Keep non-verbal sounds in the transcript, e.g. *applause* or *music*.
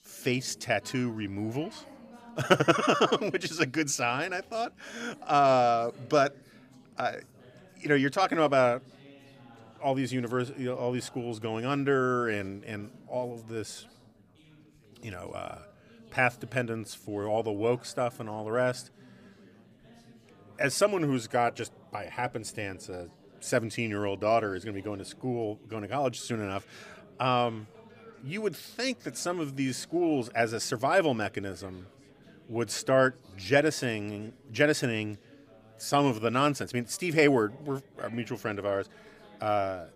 face tattoo removals *laughs* which is a good sign i thought uh, but uh, you know you're talking about all these univers- all these schools going under, and and all of this, you know, uh, path dependence for all the woke stuff and all the rest. As someone who's got just by happenstance a seventeen-year-old daughter is going to be going to school, going to college soon enough, um, you would think that some of these schools, as a survival mechanism, would start jettisoning, jettisoning some of the nonsense. I mean, Steve Hayward, our mutual friend of ours. Uh,